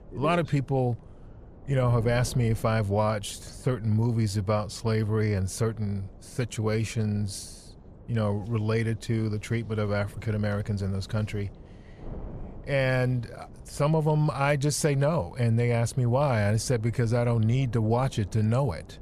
A lot is. of people, you know, have asked me if I've watched certain movies about slavery and certain situations, you know, related to the treatment of African-Americans in this country. And some of them, I just say no. And they ask me why. I said, because I don't need to watch it to know it.